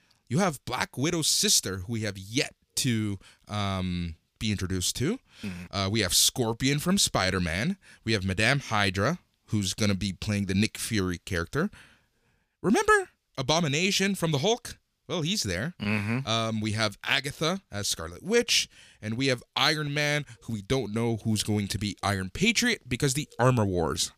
you have Black Widow's sister, who we have yet to um, be introduced to. Uh, we have Scorpion from Spider-Man. We have Madame Hydra, who's gonna be playing the Nick Fury character. Remember Abomination from the Hulk. Well, he's there. Mm-hmm. Um, we have Agatha as Scarlet Witch, and we have Iron Man, who we don't know who's going to be Iron Patriot because the Armor Wars,